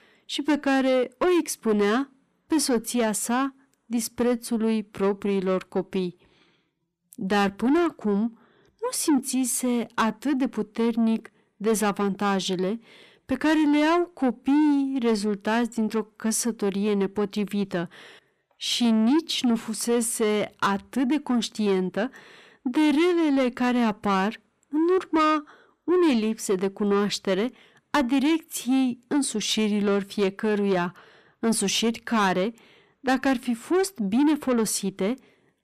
și pe care o expunea pe soția sa disprețului propriilor copii. Dar până acum nu simțise atât de puternic dezavantajele pe care le au copiii, rezultați dintr-o căsătorie nepotrivită, și nici nu fusese atât de conștientă de relele care apar în urma unei lipse de cunoaștere a direcției însușirilor fiecăruia: însușiri care, dacă ar fi fost bine folosite